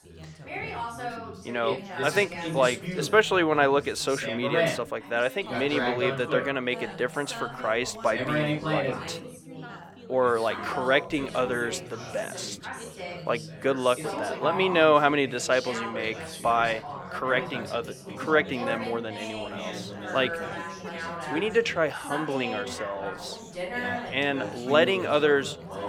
you know i think like especially when i look at social media and stuff like that i think many believe that they're going to make a difference for christ by being right or like correcting others the best like good luck with that let me know how many disciples you make by correcting other correcting them more than anyone else like we need to try humbling ourselves and letting others